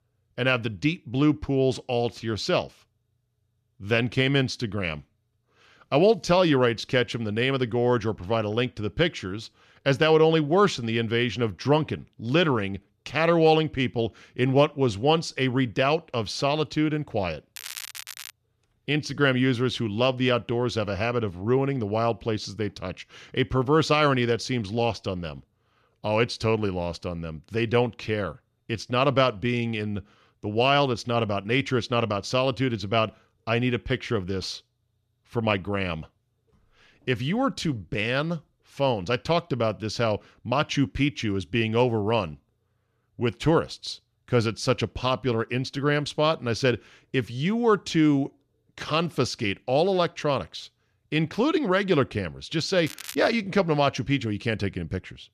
And have the deep blue pools all to yourself. Then came Instagram. I won't tell you, writes Ketchum, the name of the gorge or provide a link to the pictures, as that would only worsen the invasion of drunken, littering, caterwauling people in what was once a redoubt of solitude and quiet. Instagram users who love the outdoors have a habit of ruining the wild places they touch, a perverse irony that seems lost on them. Oh, it's totally lost on them. They don't care. It's not about being in. The wild, it's not about nature, it's not about solitude, it's about I need a picture of this for my gram. If you were to ban phones, I talked about this how Machu Picchu is being overrun with tourists because it's such a popular Instagram spot. And I said, if you were to confiscate all electronics, including regular cameras, just say, yeah, you can come to Machu Picchu, you can't take any pictures.